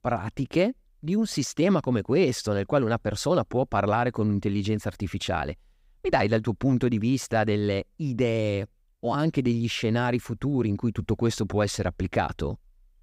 pratiche di un sistema come questo nel quale una persona può parlare con un'intelligenza artificiale? Mi dai dal tuo punto di vista delle idee o anche degli scenari futuri in cui tutto questo può essere applicato?